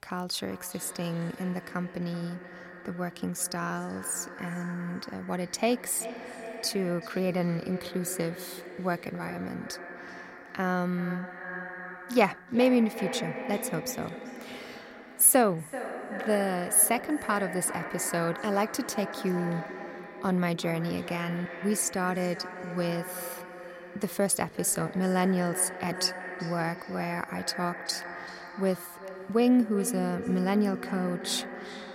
culture existing in the company the working styles and uh, what it takes to create an inclusive work environment um, yeah maybe in the future let's hope so so the second part of this episode i like to take you on my journey again we started with the first episode, Millennials at Work, where I talked with Wing, who is a millennial coach.